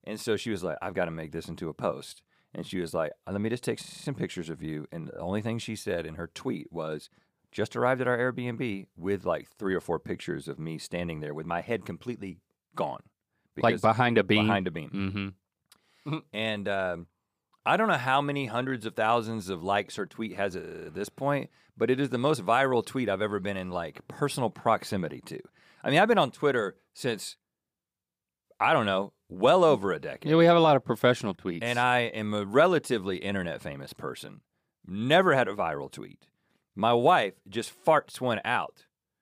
and so she was like, "I've got to make this into a post." And she was like, "Let me just take some pictures of you." And the only thing she said in her tweet was, "Just arrived at our Airbnb with like three or four pictures of me standing there with my head completely gone, like behind a beam, behind a beam," mm-hmm. and. Uh, I don't know how many hundreds of thousands of likes or tweet has at this point, but it is the most viral tweet I've ever been in like personal proximity to. I mean, I've been on Twitter since I don't know, well over a decade. Yeah, we have a lot of professional tweets, and I am a relatively internet famous person. Never had a viral tweet. My wife just farts one out.